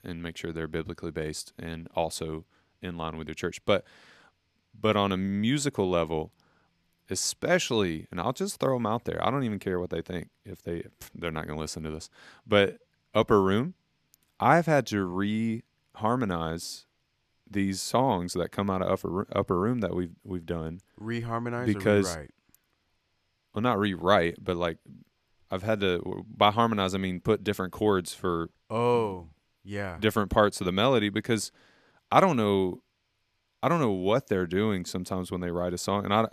and make sure they're biblically based and also in line with your church. But but on a musical level, especially, and I'll just throw them out there. I don't even care what they think if they they're not going to listen to this, but upper room I've had to reharmonize these songs that come out of upper, upper room that we've we've done reharmonize because or rewrite? well not rewrite but like I've had to by harmonize I mean put different chords for oh yeah different parts of the melody because I don't know I don't know what they're doing sometimes when they write a song and I